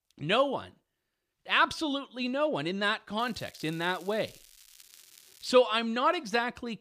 No one. Absolutely no one in that context, in that way. So, I'm not exactly